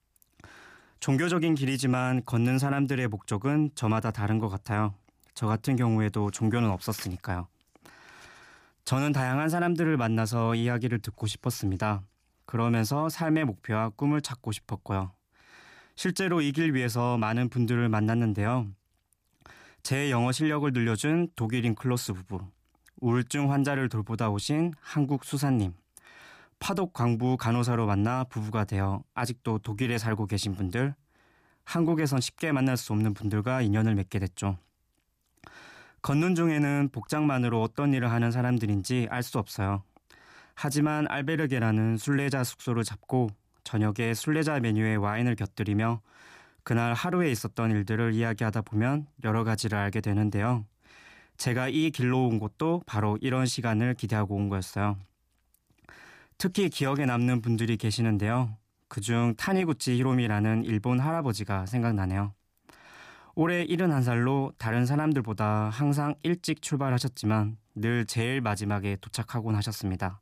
종교적인 길이지만 걷는 사람들의 목적은 저마다 다른 것 같아요. 저 같은 경우에도 종교는 없었으니까요. 저는 다양한 사람들을 만나서 이야기를 듣고 싶었습니다. 그러면서 삶의 목표와 꿈을 찾고 싶었고요. 실제로 이길 위해서 많은 분들을 만났는데요. 제 영어 실력을 늘려준 독일인 클로스 부부, 우울증 환자를 돌보다 오신 한국 수사님, 파독 광부 간호사로 만나 부부가 되어 아직도 독일에 살고 계신 분들, 한국에선 쉽게 만날 수 없는 분들과 인연을 맺게 됐죠. 걷는 중에는 복장만으로 어떤 일을 하는 사람들인지 알수 없어요. 하지만 알베르게라는 순례자 숙소를 잡고 저녁에 순례자 메뉴에 와인을 곁들이며 그날 하루에 있었던 일들을 이야기하다 보면 여러 가지를 알게 되는데요. 제가 이 길로 온 것도 바로 이런 시간을 기대하고 온 거였어요. 특히 기억에 남는 분들이 계시는데요. 그중 타니구치 히로미라는 일본 할아버지가 생각나네요. 올해 71살로 다른 사람들보다 항상 일찍 출발하셨지만 늘 제일 마지막에 도착하곤 하셨습니다.